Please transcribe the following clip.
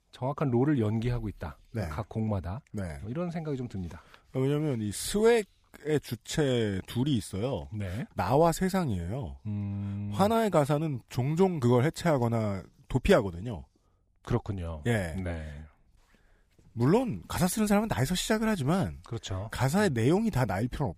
정확한 롤을 연기하고 있다. 네. 각 곡마다 네. 뭐 이런 생각이 좀 듭니다. 왜냐하면 이 스웩의 주체 둘이 있어요. 네. 나와 세상이에요. 하나의 음... 가사는 종종 그걸 해체하거나 도피하거든요. 그렇군요. 예. 네, 물론 가사 쓰는 사람은 나에서 시작을 하지만 그렇죠. 가사의 내용이 다 나일 필요는